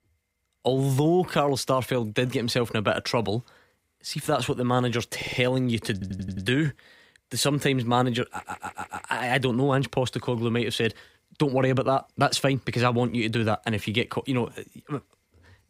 although Carl Starfield did get himself in a bit of trouble, see if that's what the manager's telling you to do. The sometimes manager, I, I don't know, Ange Postacoglu might have said, don't worry about that, that's fine, because I want you to do that. And if you get caught, you know,